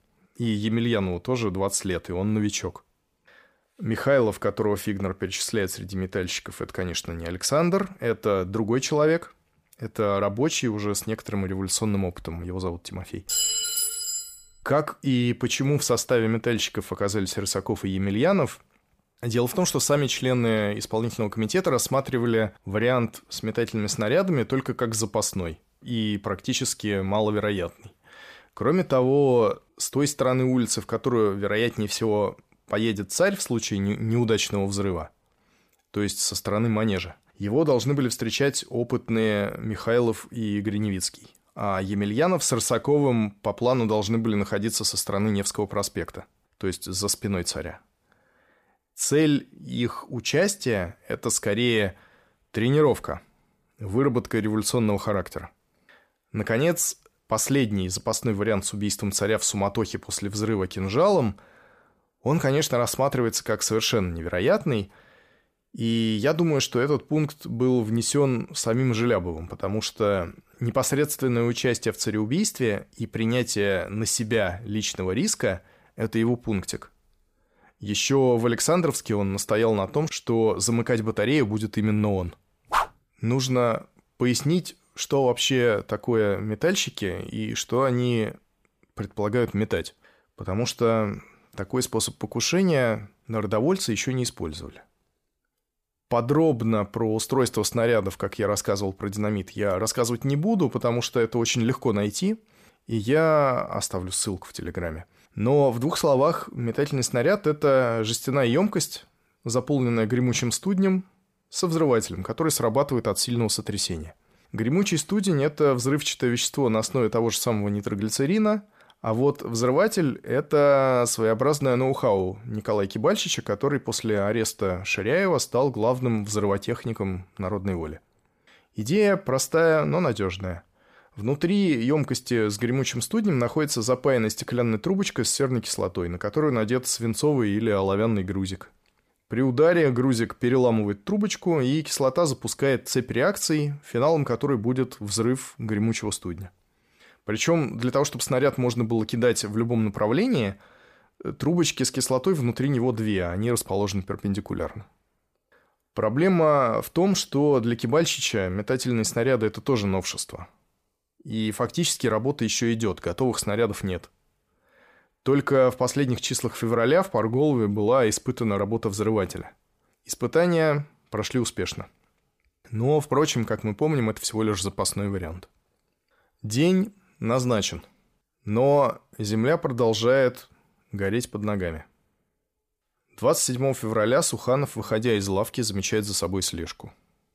и Емельянову тоже 20 лет, и он новичок. Михайлов, которого Фигнер перечисляет среди метальщиков, это, конечно, не Александр, это другой человек, это рабочий уже с некоторым революционным опытом, его зовут Тимофей. Как и почему в составе метальщиков оказались Рысаков и Емельянов? Дело в том, что сами члены исполнительного комитета рассматривали вариант с метательными снарядами только как запасной и практически маловероятный. Кроме того, с той стороны улицы, в которую, вероятнее всего, поедет царь в случае неудачного взрыва, то есть со стороны Манежа, его должны были встречать опытные Михайлов и Гриневицкий. А Емельянов с Рысаковым по плану должны были находиться со стороны Невского проспекта, то есть за спиной царя. Цель их участия – это скорее тренировка, выработка революционного характера. Наконец, последний запасной вариант с убийством царя в суматохе после взрыва кинжалом он, конечно, рассматривается как совершенно невероятный. И я думаю, что этот пункт был внесен самим Желябовым, потому что непосредственное участие в цареубийстве и принятие на себя личного риска – это его пунктик. Еще в Александровске он настоял на том, что замыкать батарею будет именно он. Нужно пояснить, что вообще такое метальщики и что они предполагают метать. Потому что такой способ покушения народовольцы еще не использовали. Подробно про устройство снарядов, как я рассказывал про динамит, я рассказывать не буду, потому что это очень легко найти, и я оставлю ссылку в Телеграме. Но в двух словах метательный снаряд – это жестяная емкость, заполненная гремучим студнем со взрывателем, который срабатывает от сильного сотрясения. Гремучий студень – это взрывчатое вещество на основе того же самого нитроглицерина, а вот взрыватель – это своеобразное ноу-хау Николая Кибальщича, который после ареста Ширяева стал главным взрывотехником народной воли. Идея простая, но надежная. Внутри емкости с гремучим студнем находится запаянная стеклянная трубочка с серной кислотой, на которую надет свинцовый или оловянный грузик. При ударе грузик переламывает трубочку, и кислота запускает цепь реакций, финалом которой будет взрыв гремучего студня. Причем для того, чтобы снаряд можно было кидать в любом направлении, трубочки с кислотой внутри него две, а они расположены перпендикулярно. Проблема в том, что для Кибальщича метательные снаряды – это тоже новшество. И фактически работа еще идет, готовых снарядов нет. Только в последних числах февраля в Парголове была испытана работа взрывателя. Испытания прошли успешно. Но, впрочем, как мы помним, это всего лишь запасной вариант. День назначен. Но земля продолжает гореть под ногами. 27 февраля Суханов, выходя из лавки, замечает за собой слежку.